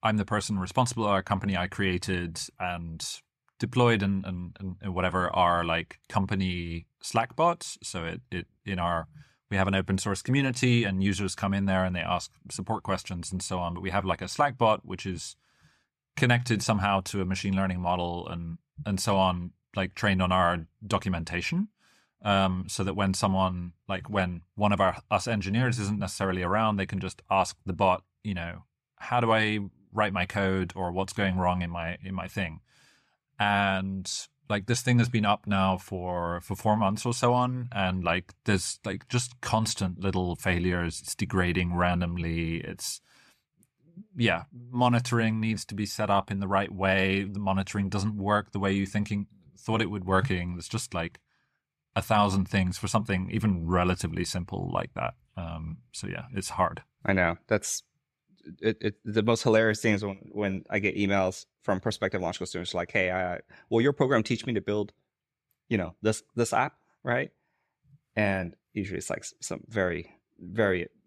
I'm the person responsible for our company I created and deployed and, and, and whatever our like company Slack bots. So it it in our we have an open source community and users come in there and they ask support questions and so on. But we have like a Slack bot which is. Connected somehow to a machine learning model and and so on, like trained on our documentation um so that when someone like when one of our us engineers isn't necessarily around they can just ask the bot you know how do I write my code or what's going wrong in my in my thing and like this thing has been up now for for four months or so on, and like there's like just constant little failures it's degrading randomly it's yeah, monitoring needs to be set up in the right way. The monitoring doesn't work the way you thinking thought it would working. It's just like a thousand things for something even relatively simple like that. Um, so yeah, it's hard. I know. That's it, it, the most hilarious thing is when when I get emails from prospective logical students like, "Hey, I will your program teach me to build, you know this this app, right?" And usually it's like some very very